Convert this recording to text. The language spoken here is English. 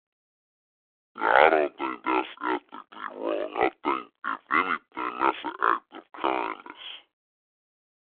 Now, I don't think that's ethically wrong. I think if anything, that's an act of kindness